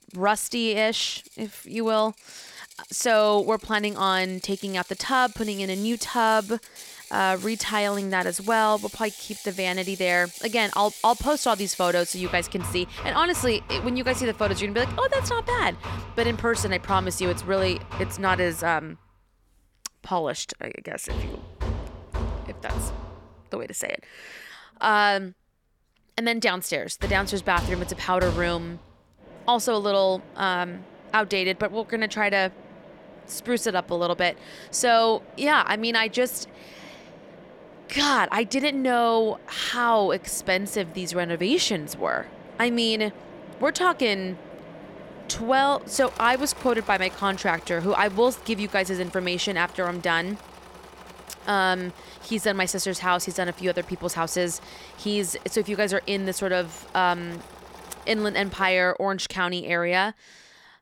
rusty-ish if you will. So, we're planning on taking out the tub, putting in a new tub, uh retiling that as well. We'll probably keep the vanity there. Again, I'll I'll post all these photos so you guys can see. And honestly, it, when you guys see the photos you're going to be like, "Oh, that's not bad." But in person, I promise you, it's really it's not as um Polished, I guess, if you if that's the way to say it. Um, and then downstairs, the downstairs bathroom it's a powder room, also a little um outdated, but we're gonna try to spruce it up a little bit. So, yeah, I mean, I just god, I didn't know how expensive these renovations were. I mean, we're talking. Twelve. So I was quoted by my contractor, who I will give you guys his information after I'm done. Um, he's done my sister's house. He's done a few other people's houses. He's so if you guys are in the sort of um, Inland Empire, Orange County area,